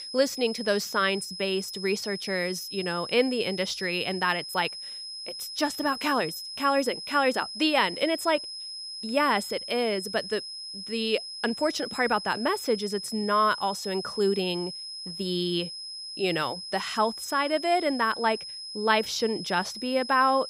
listening to those science based researchers, you know, in the industry and that it's like, it's just about calories, calories in, calories out, the end. And it's like, yes it is but the the unfortunate part about that message is it's not also including the you know the health side of it and that like life shouldn't just be about